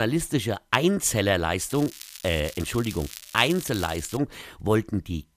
Einzellerleistung, äh, Entschuldigung, Einzelleistung, wollten die